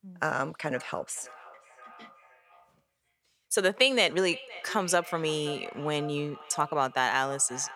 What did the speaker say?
um, kind of helps so the thing that really comes up for me when you talk about that alice is